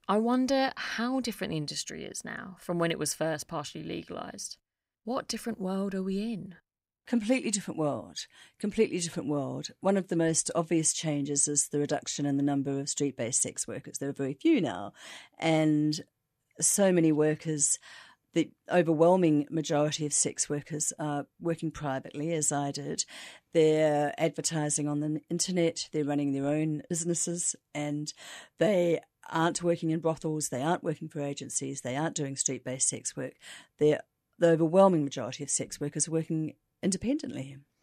I wonder how different the industry is now from when it was first partially legalised. What different world are we in? Completely different world. Completely different world. One of the most obvious changes is the reduction in the number of street based sex workers. There are very few now, and so many workers, the overwhelming majority of sex workers, are working privately, as I did. They're advertising on the internet, they're running their own businesses, and they aren't working in brothels, they aren't working for agencies, they aren't doing street based sex work. They're, the overwhelming majority of sex workers are working. Independently,